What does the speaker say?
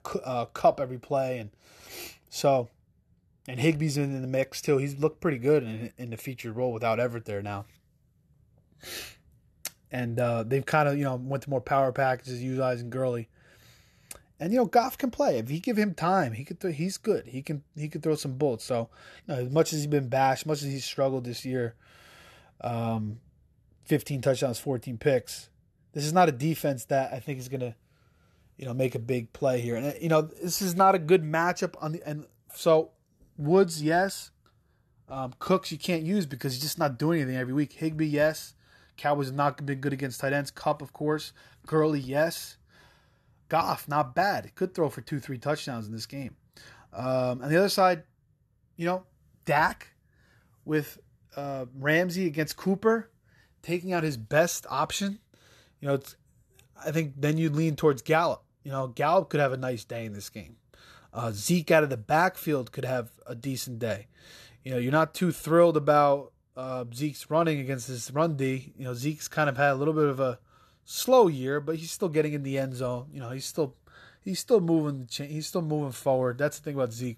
cu- uh, cup every play. And so and Higby's in, in the mix too. He's looked pretty good in, in the featured role without Everett there now. And uh, they've kind of, you know, went to more power packages, using Gurley. And you know, Goff can play. If you give him time, he could th- he's good. He can he could throw some bolts. So you know, as much as he's been bashed, as much as he's struggled this year, um, fifteen touchdowns, fourteen picks. This is not a defense that I think is gonna, you know, make a big play here. And you know, this is not a good matchup on the. And so, Woods, yes. Um, Cooks, you can't use because he's just not doing anything every week. Higby, yes. Cowboys not been good against tight ends. Cup, of course. Gurley, yes. Goff, not bad. He could throw for two, three touchdowns in this game. Um, on the other side, you know, Dak with uh, Ramsey against Cooper, taking out his best option. You know, it's, I think then you lean towards Gallup. You know, Gallup could have a nice day in this game. Uh, Zeke out of the backfield could have a decent day. You know, you're not too thrilled about uh, Zeke's running against this run D. You know, Zeke's kind of had a little bit of a slow year, but he's still getting in the end zone. You know, he's still, he's still, moving, the cha- he's still moving forward. That's the thing about